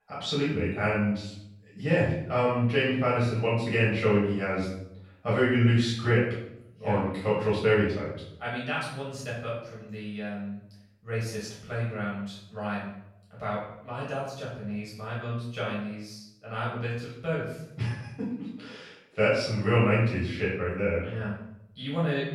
Absolutely, and... Yeah, um, James Patterson once again showing he has a very loose grip yeah. on cultural stereotypes. I mean, that's one step up from the um, racist playground rhyme about my dad's Japanese, my mum's Chinese, and I'm a bit of both. that's some real '90s shit, right there. Yeah, you wanna,